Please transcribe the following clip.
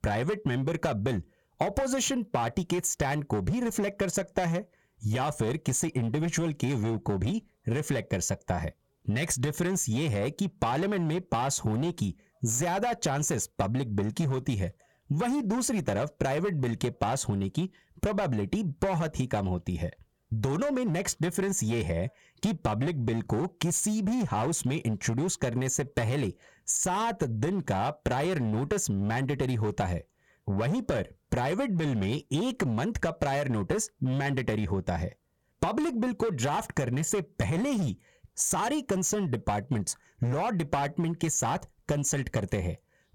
Private member का bill opposition party के stand को भी रिफ्लेक्ट कर सकता है या फिर किसी इंडिविजुअल के व्यू को भी रिफ्लेक्ट कर सकता है ये है नेक्स्ट डिफरेंस कि पार्लियामेंट में पास होने की ज्यादा चांसेस पब्लिक बिल की होती है वहीं दूसरी तरफ प्राइवेट बिल के पास होने की प्रोबेबिलिटी बहुत ही कम होती है दोनों में नेक्स्ट डिफरेंस ये है कि पब्लिक बिल को किसी भी हाउस में इंट्रोड्यूस करने से पहले सात दिन का प्रायर नोटिस मैंडेटरी होता है वहीं पर प्राइवेट बिल में एक मंथ का प्रायर नोटिस मैंडेटरी होता है। पब्लिक बिल को ड्राफ्ट करने से पहले ही सारी कंसर्न डिपार्टमेंट लॉ डिपार्टमेंट के साथ कंसल्ट करते हैं